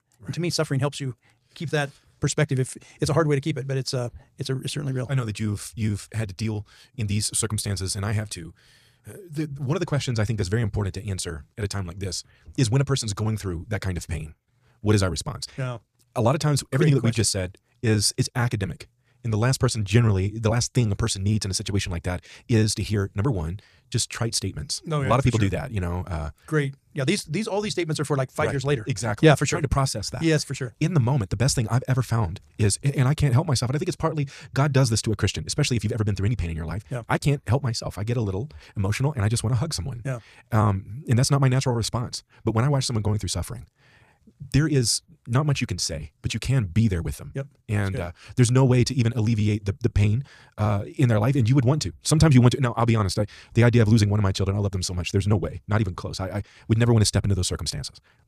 Right. And to me, suffering helps you keep that perspective. If it's a hard way to keep it, but it's uh, it's, a, it's certainly real. I know that you've you've had to deal in these circumstances, and I have to. Uh, one of the questions I think that's very important to answer at a time like this is: when a person's going through that kind of pain, what is our response? Yeah. A lot of times everything great that we just said is is academic. And the last person generally the last thing a person needs in a situation like that is to hear, number one, just trite statements. Oh, yeah, a lot of people sure. do that, you know. Uh, great. Yeah, these these all these statements are for like five right. years later. Exactly. Yeah, for sure. Trying to process that. Yes, for sure. In the moment, the best thing I've ever found is and I can't help myself, and I think it's partly God does this to a Christian, especially if you've ever been through any pain in your life. Yeah. I can't help myself, I get a little emotional and I just want to hug someone. Yeah, um, and that's not my natural response. But when I watch someone going through suffering, there is not much you can say, but you can be there with them. Yep, and uh, there's no way to even alleviate the, the pain. Uh, in their life and you would want to. Sometimes you want to now I'll be honest, I the idea of losing one of my children, I love them so much, there's no way. Not even close. I, I would never want to step into those circumstances.